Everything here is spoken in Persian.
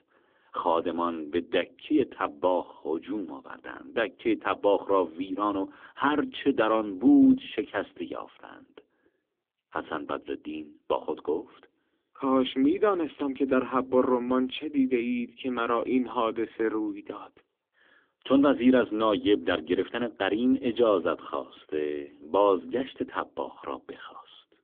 خادمان به دکه تباخ هجوم آوردند دکه تباخ را ویران و هرچه در آن بود شکسته یافتند حسن بدردین با خود گفت کاش می که در حب و رومان چه دیده اید که مرا این حادثه روی داد چون وزیر از نایب در گرفتن قریم اجازت خواسته بازگشت تباخ را بخواست